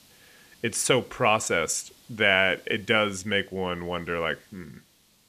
it's so processed that it does make one wonder, like, hmm,